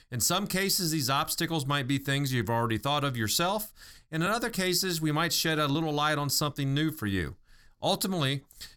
In some cases, these obstacles might be things you've already thought of yourself, and in other cases, we might shed a little light on something new for you. Ultimately,